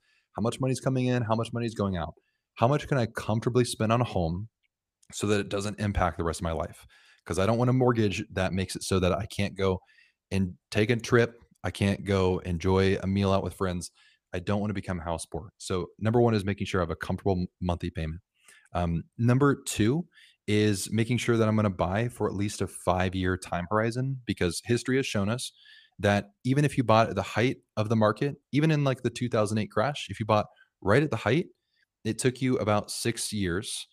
How much money is coming in? How much money is going out? How much can I comfortably spend on a home so that it doesn't impact the rest of my life? Because I don't want a mortgage that makes it so that I can't go and take a trip. I can't go enjoy a meal out with friends. I don't want to become house poor. So, number one is making sure I have a comfortable monthly payment. Um, number two is making sure that I'm going to buy for at least a five year time horizon because history has shown us that even if you bought at the height of the market even in like the 2008 crash if you bought right at the height it took you about six years